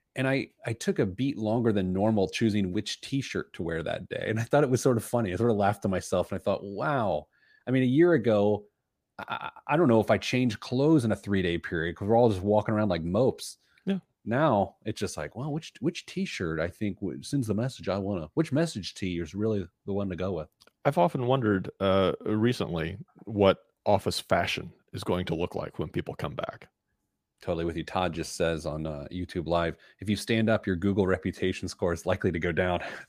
And I, I took a beat longer than normal choosing which t shirt to wear that day. And I thought it was sort of funny. I sort of laughed to myself and I thought, wow, I mean, a year ago, I, I don't know if I changed clothes in a three day period because we're all just walking around like mopes now it's just like well which which t-shirt i think sends the message i want to which message t is really the one to go with i've often wondered uh recently what office fashion is going to look like when people come back totally with you todd just says on uh youtube live if you stand up your google reputation score is likely to go down